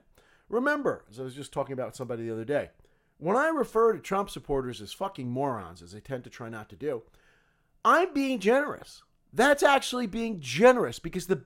Remember, as I was just talking about with somebody the other day, when I refer to Trump supporters as fucking morons, as they tend to try not to do, I'm being generous. That's actually being generous because the